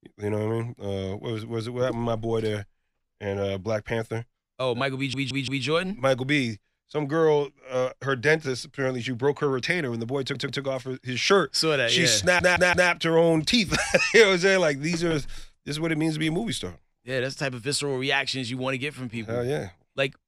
i mean uh, what, was, what was it what happened to my boy there and uh, black panther oh michael b jordan michael b some girl uh, her dentist apparently she broke her retainer when the boy took off his shirt so that she yeah. snapped her own teeth you know what i'm saying like these are this is what it means to be a movie star. Yeah, that's the type of visceral reactions you want to get from people. Oh yeah. Like